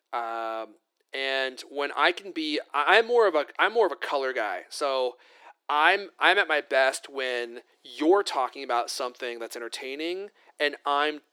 Um and when I can be I'm more of a I'm more of a color guy. So, I'm I'm at my best when you're talking about something that's entertaining. And I'm